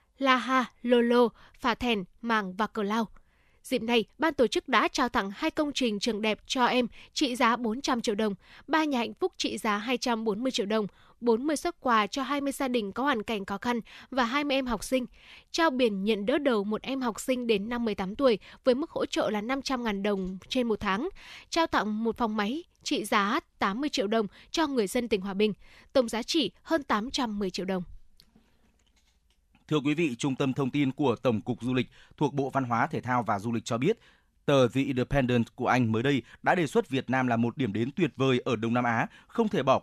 La Ha, Lô Lô, Phà Thèn, Màng và Cờ Lao. Dịp này, ban tổ chức đã trao tặng hai công trình trường đẹp cho em trị giá 400 triệu đồng, ba nhà hạnh phúc trị giá 240 triệu đồng, 40 xuất quà cho 20 gia đình có hoàn cảnh khó khăn và 20 em học sinh. Trao biển nhận đỡ đầu một em học sinh đến 58 18 tuổi với mức hỗ trợ là 500.000 đồng trên một tháng. Trao tặng một phòng máy trị giá 80 triệu đồng cho người dân tỉnh Hòa Bình. Tổng giá trị hơn 810 triệu đồng. Thưa quý vị, Trung tâm Thông tin của Tổng cục Du lịch thuộc Bộ Văn hóa, Thể thao và Du lịch cho biết, Tờ The Independent của anh mới đây đã đề xuất Việt Nam là một điểm đến tuyệt vời ở Đông Nam Á, không thể bỏ